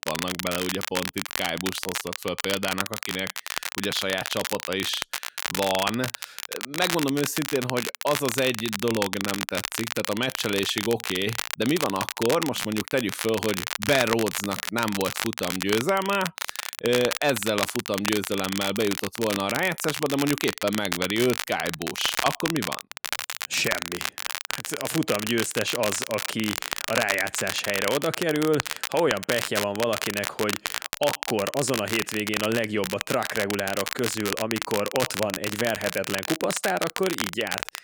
bele, ugye pont itt káibust Busch hoztat fel példának, akinek ugye a saját csapata is van. Megmondom őszintén, hogy az az egy dolog nem tetszik, tehát a meccselésig oké, okay, de mi van akkor, most mondjuk tegyük föl, hogy Ben Rhodes-nak nem volt futam győzelme, ezzel a futam győzelemmel bejutott volna a rájátszásba, de mondjuk éppen megveri őt, kájbós. Akkor mi van? Semmi. Hát a futam győztes az, aki a rájátszás helyre oda kerül. Ha olyan pehje van valakinek, hogy akkor azon a hétvégén a legjobb a track regulárok közül, amikor ott van egy verhetetlen kupasztár, akkor így járt.